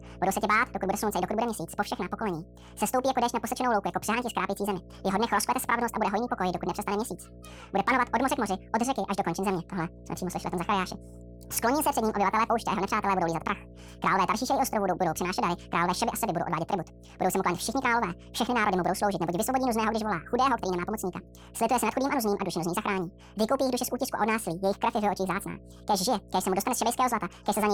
Budou se tě bát, dokud bude slunce i dokud bude měsíc, po všechná pokolení. Se stoupí jako déšť na posečenou louku, jako přehánti z krápící zemi. Jeho hodně rozkvete spravedlnost a bude hojný pokoj, dokud nepřestane měsíc bude panovat od moře k moři, od řeky až do končin země. Tohle jsme přímo slyšeli v tom Zachariáši. Skloní se před ním obyvatelé pouště a jeho nepřátelé budou lízat prach. Králové Taršíše i ostrovů budou přinášet dary, králové Šeby a Seby budou odvádět tribut. Budou se mu klánit všichni králové, všechny národy mu budou sloužit, neboť vysvobodí nuzného, když volá, chudého, který nemá pomocníka. Slituje se nad chudým a nuzným a duši nuzný zachrání. Vykoupí jich duše z útisku a od násilí, jejich krev je v jeho očích vzácná. Kež žije, kež se mu dostane z šebejského zlata, kež se za